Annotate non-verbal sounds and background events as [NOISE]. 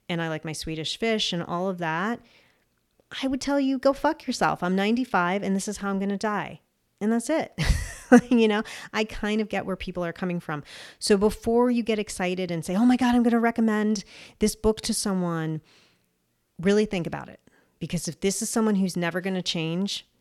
and I like my Swedish fish, and all of that. I would tell you, go fuck yourself. I'm 95, and this is how I'm gonna die. And that's it. [LAUGHS] you know, I kind of get where people are coming from. So before you get excited and say, oh my God, I'm gonna recommend this book to someone, really think about it. Because if this is someone who's never gonna change,